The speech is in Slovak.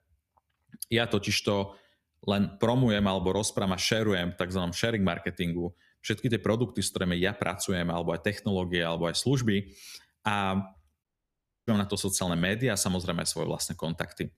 Ja totiž to len promujem alebo rozprávam a šerujem v tzv. sharing marketingu všetky tie produkty, s ktorými ja pracujem, alebo aj technológie, alebo aj služby a využívam na to sociálne médiá a samozrejme aj svoje vlastné kontakty.